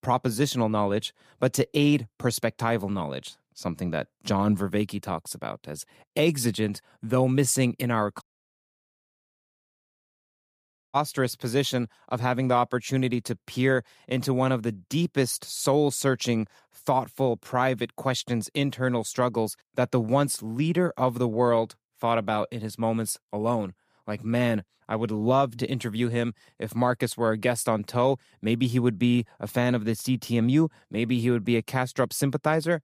propositional knowledge, but to aid perspectival knowledge, something that John Verveke talks about as exigent, though missing in our culture. preposterous position of having the opportunity to peer into one of the deepest, soul searching, thoughtful, private questions, internal struggles that the once leader of the world thought about in his moments alone. Like, man, I would love to interview him if Marcus were a guest on tow. Maybe he would be a fan of the CTMU. Maybe he would be a castrop sympathizer.